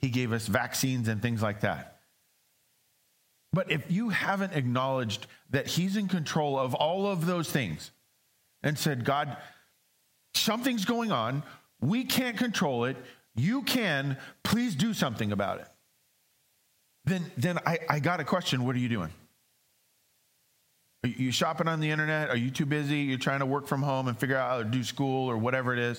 He gave us vaccines and things like that. But if you haven't acknowledged that He's in control of all of those things and said, God, something's going on. We can't control it. You can. Please do something about it. Then, then I, I got a question what are you doing? Are you shopping on the internet? Are you too busy? You're trying to work from home and figure out how to do school or whatever it